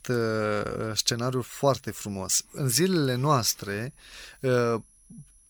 uh, scenariul foarte frumos. În zilele noastre, uh,